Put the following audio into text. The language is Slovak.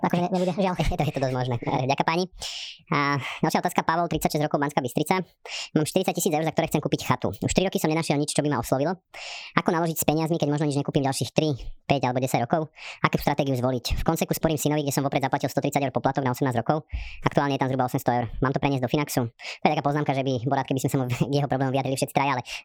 akože ne, nebude, žiaľ. Je to, je to dosť možné. Ďakujem páni. A ďalšia otázka, Pavel, 36 rokov, Banská Bystrica. Mám 40 tisíc eur, za ktoré chcem kúpiť chatu. Už 3 roky som nenašiel nič, čo by ma oslovilo. Ako naložiť s peniazmi, keď možno nič nekúpim ďalších 3, 5 alebo 10 rokov? Akú stratégiu zvoliť? V konceku sporím synovi, kde som vopred zaplatil 130 eur poplatok na 18 rokov. Aktuálne je tam zhruba 800 eur. Mám to preniesť do Finaxu. To je taká poznámka, že by Borát, keby sme sa mu k jeho problémom vyjadrili všetci traja, ale